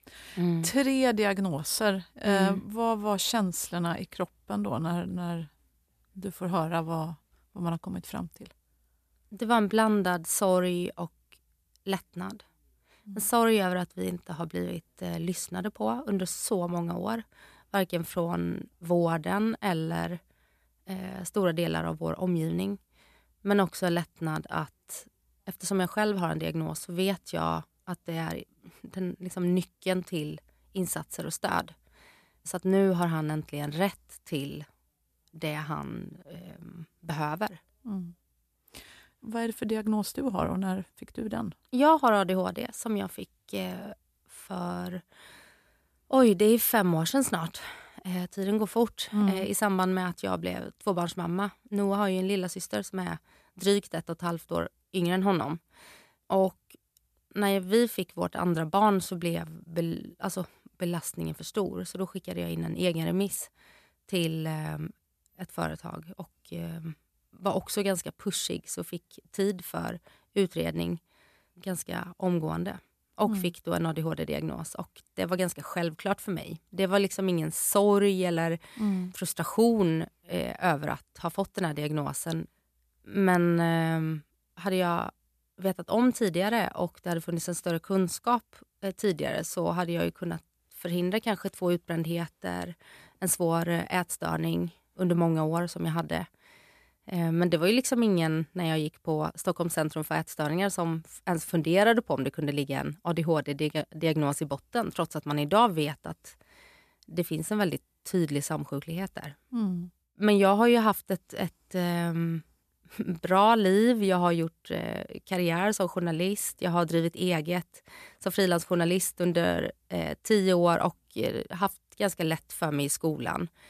Tre diagnoser. Mm. Eh, vad var känslorna i kroppen då när, när du får höra vad, vad man har kommit fram till? Det var en blandad sorg och lättnad. En sorg över att vi inte har blivit eh, lyssnade på under så många år. Varken från vården eller eh, stora delar av vår omgivning. Men också en lättnad att eftersom jag själv har en diagnos så vet jag att det är den, liksom nyckeln till insatser och stöd. Så att nu har han äntligen rätt till det han eh, behöver. Mm. Vad är det för diagnos du har och när fick du den? Jag har ADHD som jag fick eh, för... Oj, det är fem år sedan snart. Eh, tiden går fort. Mm. Eh, I samband med att jag blev tvåbarnsmamma. Nu har ju en lilla syster som är drygt ett och ett halvt år yngre än honom. Och, när vi fick vårt andra barn så blev be, alltså, belastningen för stor. Så då skickade jag in en egen remiss till eh, ett företag. Och eh, var också ganska pushig, så fick tid för utredning ganska omgående. Och mm. fick då en ADHD-diagnos. Och Det var ganska självklart för mig. Det var liksom ingen sorg eller mm. frustration eh, över att ha fått den här diagnosen. Men eh, hade jag vetat om tidigare och det hade funnits en större kunskap eh, tidigare så hade jag ju kunnat förhindra kanske två utbrändheter, en svår ätstörning under många år som jag hade. Eh, men det var ju liksom ingen när jag gick på Stockholms centrum för ätstörningar som f- ens funderade på om det kunde ligga en ADHD-diagnos i botten trots att man idag vet att det finns en väldigt tydlig samsjuklighet där. Mm. Men jag har ju haft ett, ett eh, bra liv, jag har gjort karriär som journalist, jag har drivit eget som frilansjournalist under tio år och haft ganska lätt för mig i skolan.